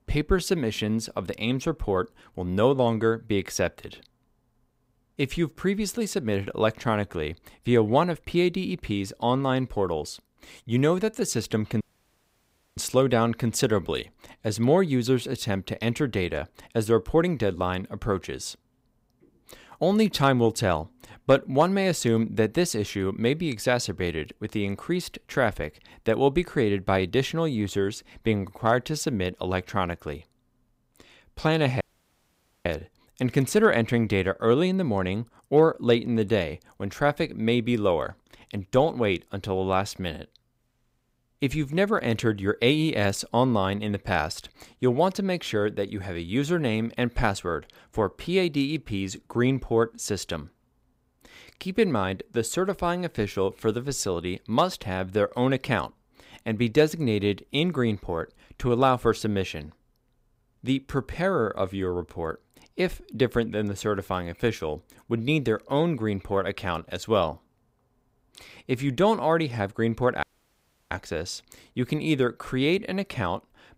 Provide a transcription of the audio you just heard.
paper submissions of the Ames Report will no longer be accepted. If you've previously submitted electronically via one of PADEP's online portals, you know that the system can slow down considerably as more users attempt to enter data as the reporting deadline approaches. Only time will tell, but one may assume that this issue may be exacerbated with the increased traffic that will be created by additional users being required to submit electronically. Plan ahead. And consider entering data early in the morning or late in the day when traffic may be lower, and don't wait until the last minute. If you've never entered your AES online in the past, you'll want to make sure that you have a username and password for PADEP's Greenport system. Keep in mind the certifying official for the facility must have their own account and be designated in Greenport to allow for submission. The preparer of your report if different than the certifying official would need their own greenport account as well if you don't already have greenport access you can either create an account